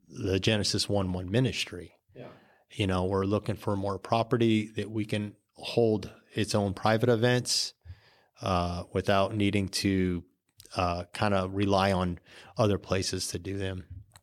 the Genesis One One Ministry. Yeah, you know we're looking for more property that we can hold its own private events uh, without needing to uh, kind of rely on other places to do them.